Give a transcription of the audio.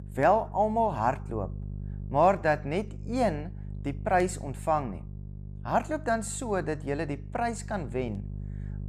wel almal hardloop, maar dat net een die prys ontvang nie. Hardloop dan so dat jy die prys kan wen.